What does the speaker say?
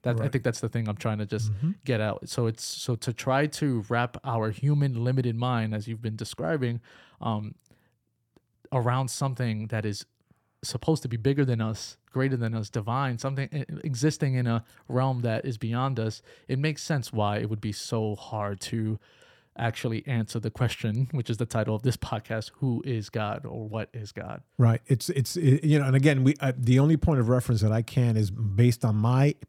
That, right. I think that's the thing I'm trying to just mm-hmm. get out. So it's so to try to wrap our human limited mind, as you've been describing, um, around something that is supposed to be bigger than us, greater than us, divine, something existing in a realm that is beyond us, it makes sense why it would be so hard to actually answer the question which is the title of this podcast who is god or what is god right it's it's it, you know and again we I, the only point of reference that i can is based on my